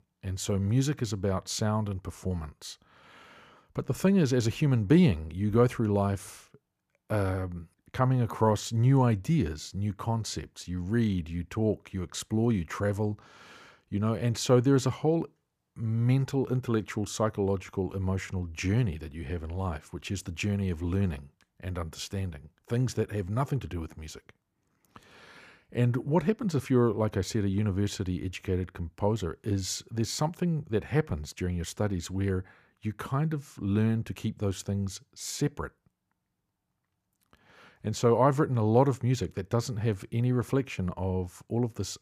And so music is about sound and performance. But the thing is, as a human being, you go through life um, coming across new ideas, new concepts. You read, you talk, you explore, you travel, you know, and so there is a whole Mental, intellectual, psychological, emotional journey that you have in life, which is the journey of learning and understanding things that have nothing to do with music. And what happens if you're, like I said, a university educated composer is there's something that happens during your studies where you kind of learn to keep those things separate. And so I've written a lot of music that doesn't have any reflection of all of this